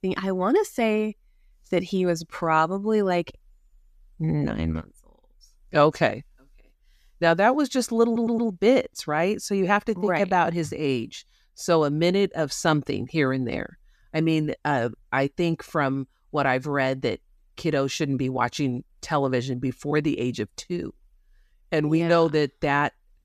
I want to say that he was probably like, Nine months old. Okay. okay. Now that was just little bits, right? So you have to think right. about his age. So a minute of something here and there. I mean, uh, I think from what I've read that kiddos shouldn't be watching television before the age of two. And we yeah. know that that